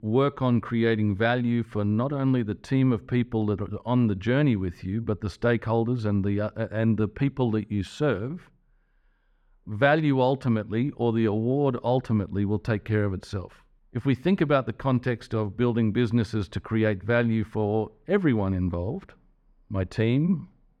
work on creating value for not only the team of people that are on the journey with you, but the stakeholders and the, uh, and the people that you serve, value ultimately or the award ultimately will take care of itself. If we think about the context of building businesses to create value for everyone involved my team,